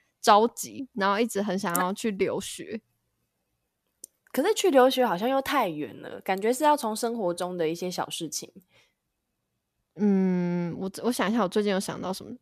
着急，然后一直很想要去留学，可是去留学好像又太远了，感觉是要从生活中的一些小事情。嗯，我我想一下，我最近有想到什么